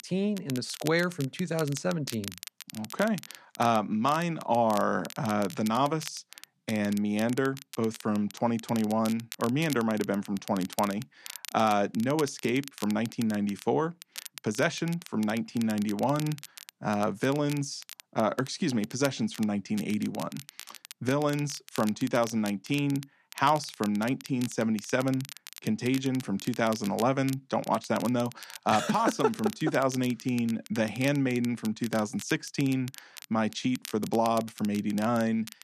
and the square from 2017 okay uh, mine are uh, the novice and meander both from 2021 or meander might have been from 2020 uh, no escape from 1994 possession from 1991 uh, villains uh, or excuse me possessions from 1981 villains from 2019 house from 1977 Contagion from 2011. Don't watch that one though. Uh, Possum from 2018. The Handmaiden from 2016. My Cheat for the Blob from 89.